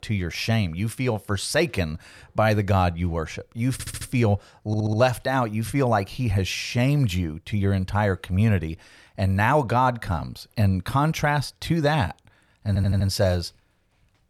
to your shame. You feel forsaken by the God you worship, you feel left out. You feel like he has shamed you to your entire community. And now God comes in contrast to that and says,